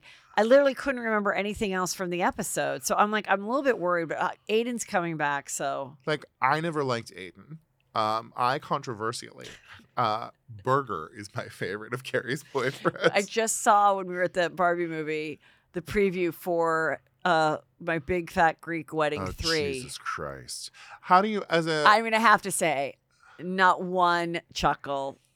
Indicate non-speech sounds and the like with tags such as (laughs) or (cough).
I literally couldn't remember anything else from the episode. So I'm like, I'm a little bit worried, but uh, Aiden's coming back. So, like, I never liked Aiden. Um, I controversially, uh (laughs) Burger is my favorite of Carrie's boyfriends. I just saw when we were at the Barbie movie the preview for uh my big fat greek wedding oh, three jesus christ how do you as a i mean i have to say not one chuckle